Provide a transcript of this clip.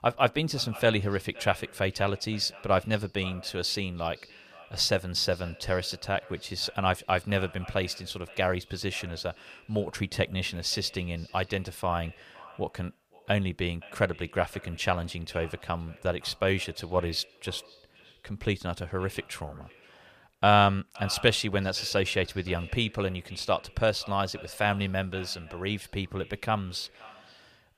I've been to some fairly horrific traffic fatalities, but I've never been to a scene like a 7-7 terrorist attack, which is, and I've, I've never been placed in sort of Gary's position as a mortuary technician assisting in identifying what can only be incredibly graphic and challenging to overcome that exposure to what is just, Complete, and utter horrific trauma, um, and especially when that's associated with young people, and you can start to personalise it with family members and bereaved people, it becomes